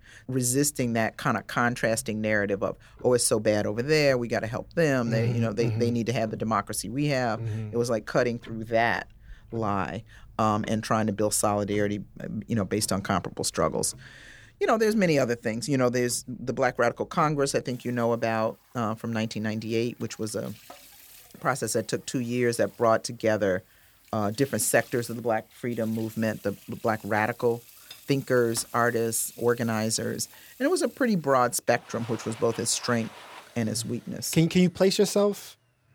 resisting that kind of contrasting narrative of oh it's so bad over there we got to help them they you know they, mm-hmm. they need to have the democracy we have mm-hmm. it was like cutting through that lie um, and trying to build solidarity you know based on comparable struggles you know, there's many other things. You know, there's the Black Radical Congress. I think you know about uh, from 1998, which was a process that took two years that brought together uh, different sectors of the Black Freedom Movement, the, the Black Radical thinkers, artists, organizers, and it was a pretty broad spectrum, which was both his strength and his weakness. Can can you place yourself